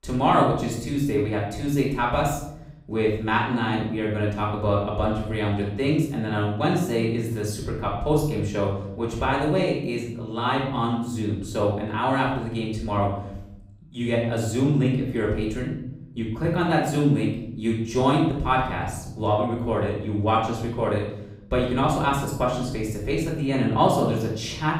Tomorrow, which is Tuesday, we have Tuesday tapas with Matt and I. We are going to talk about a bunch of Real Madrid things. And then on Wednesday is the Super Cup post-game show, which, by the way, is live on Zoom. So, an hour after the game tomorrow. You get a Zoom link if you're a patron. You click on that Zoom link, you join the podcast while we record it, you watch us record it, but you can also ask us questions face to face at the end. And also, there's a chat